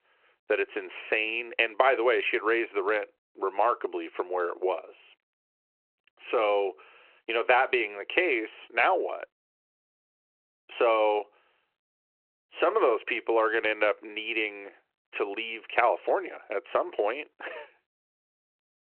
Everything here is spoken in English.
That it's insane. And by the way, she had raised the rent remarkably from where it was, so. You know, that being the case, now what? So, some of those people are going to end up needing to leave California at some point.